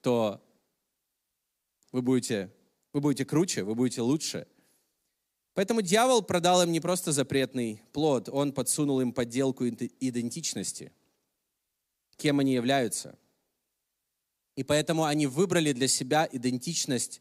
то вы будете, вы будете круче, вы будете лучше. Поэтому дьявол продал им не просто запретный плод, он подсунул им подделку идентичности кем они являются. И поэтому они выбрали для себя идентичность,